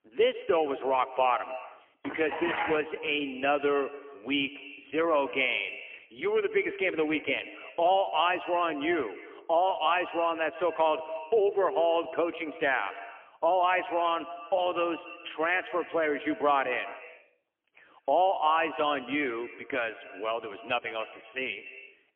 This, though, was rock bottom because this was another week zero game. You were the biggest game of the weekend. All eyes were on you, all eyes were on that so called overhauled coaching staff, all eyes were on all those transfer players you brought in. All eyes on you because, well, there was nothing else to see.